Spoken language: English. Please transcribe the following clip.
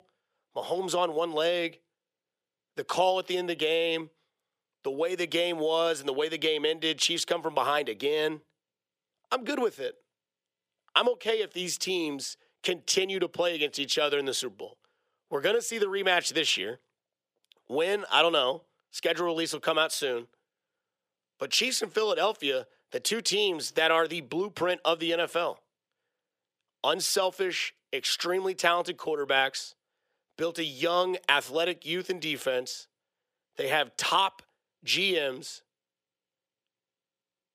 Mahomes on one leg. The call at the end of the game, the way the game was and the way the game ended. Chiefs come from behind again. I'm good with it. I'm okay if these teams continue to play against each other in the Super Bowl. We're going to see the rematch this year. When? I don't know. Schedule release will come out soon. But Chiefs and Philadelphia, the two teams that are the blueprint of the NFL. Unselfish, extremely talented quarterbacks, built a young, athletic youth in defense. They have top GMs,